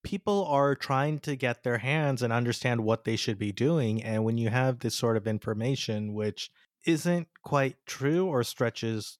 People are trying to get their hands and understand what they should be doing. And when you have this sort of information, which isn't quite true or stretches